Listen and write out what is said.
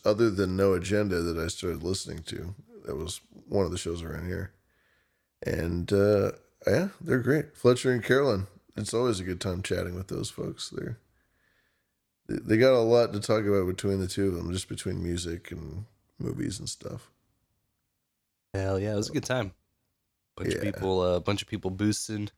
other than No Agenda, that I started listening to. That was one of the shows around here, and uh, yeah, they're great, Fletcher and Carolyn. It's always a good time chatting with those folks there. They got a lot to talk about between the two of them, just between music and movies and stuff. Hell yeah, it was so, a good time. A bunch yeah. of people, uh, a bunch of people boosting